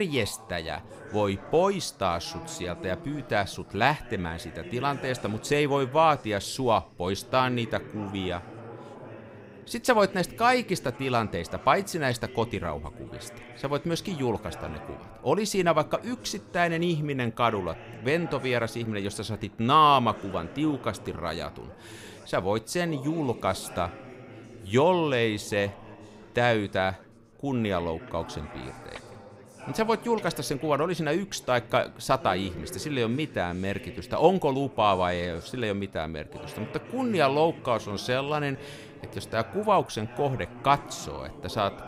voi poistaa sut sieltä ja pyytää sut lähtemään siitä tilanteesta, mutta se ei voi vaatia sua poistaa niitä kuvia. Sitten sä voit näistä kaikista tilanteista, paitsi näistä kotirauhakuvista, sä voit myöskin julkaista ne kuvat. Oli siinä vaikka yksittäinen ihminen kadulla, ventovieras ihminen, jossa sä saatit naamakuvan tiukasti rajatun. Sä voit sen julkaista, jollei se täytä kunnianloukkauksen piirteitä. Mutta sä voit julkaista sen kuvan oli siinä yksi tai sata ihmistä. Sillä ei ole mitään merkitystä, onko lupaava vai ei ole, sillä ei ole mitään merkitystä. Mutta kunnia loukkaus on sellainen, että jos tämä kuvauksen kohde katsoo, että sä oot